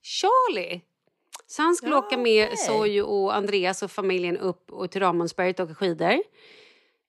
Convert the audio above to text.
Charlie? Så han skulle ja, åka med okay. Soju och Andreas och familjen upp och till Ramundsberget och åka skidor.